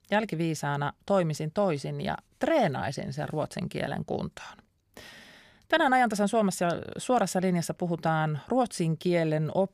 Jälkiviisaana toimisin toisin ja treenaisin sen ruotsin kielen kuntoon. Tänään ajantasan suomassa suorassa linjassa puhutaan ruotsin kielen